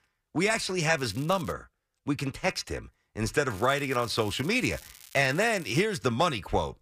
we actually have his number. We can text him instead of writing it on social media. And then here's the money quote,